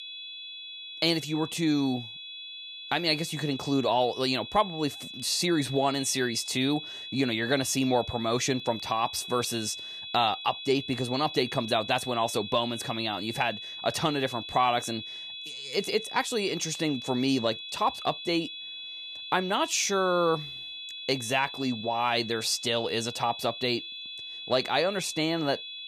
and if you were to, I mean, I guess you could include all, you know, probably f- Series One and Series Two. You know, you're going to see more promotion from Tops versus uh, Update because when Update comes out, that's when also Bowman's coming out. You've had a ton of different products and. It's it's actually interesting for me. Like tops update, I'm not sure exactly why there still is a tops update. Like I understand that